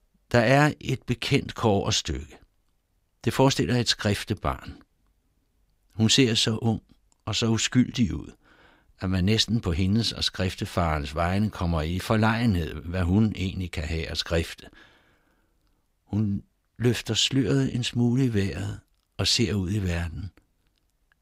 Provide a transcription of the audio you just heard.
Der er et bekendt kår og stykke. Det forestiller et skriftebarn. Hun ser så ung og så uskyldig ud at man næsten på hendes og skriftefarens vegne kommer i forlegenhed, hvad hun egentlig kan have at skrifte. Hun løfter sløret en smule i vejret og ser ud i verden.